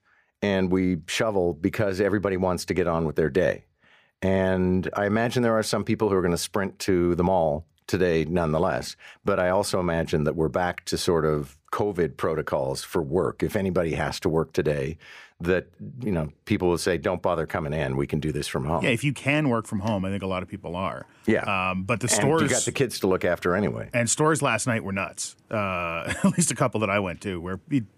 and we shovel because everybody wants to get on with their day. And I imagine there are some people who are going to sprint to the mall today nonetheless. But I also imagine that we're back to sort of Covid protocols for work. If anybody has to work today, that you know, people will say, "Don't bother coming in. We can do this from home." Yeah, If you can work from home, I think a lot of people are. Yeah, um, but the stores—you got the kids to look after anyway. And stores last night were nuts. Uh, at least a couple that I went to, where it